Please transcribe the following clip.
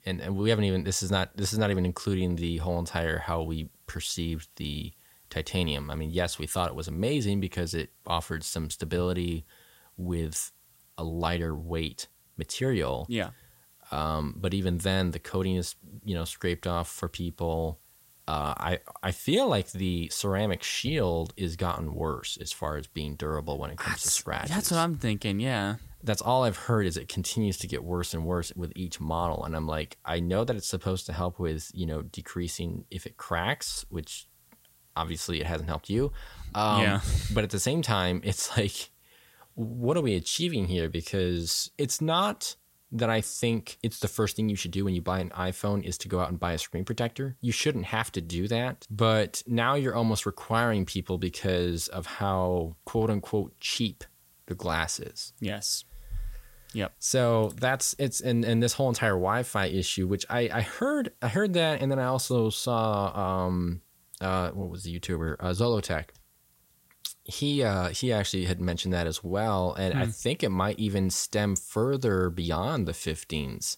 and, and we haven't even this is not this is not even including the whole entire how we perceived the titanium. I mean, yes, we thought it was amazing because it offered some stability with a lighter weight material. Yeah. Um, but even then, the coating is, you know, scraped off for people. Uh, I I feel like the ceramic shield is gotten worse as far as being durable when it comes that's, to scratches. That's what I'm thinking. Yeah, that's all I've heard is it continues to get worse and worse with each model. And I'm like, I know that it's supposed to help with, you know, decreasing if it cracks, which obviously it hasn't helped you. Um, yeah. but at the same time, it's like, what are we achieving here? Because it's not that i think it's the first thing you should do when you buy an iphone is to go out and buy a screen protector you shouldn't have to do that but now you're almost requiring people because of how quote unquote cheap the glass is yes yep so that's it's in and, and this whole entire wi-fi issue which I, I heard i heard that and then i also saw um uh what was the youtuber uh, zolotech he uh he actually had mentioned that as well and hmm. i think it might even stem further beyond the 15s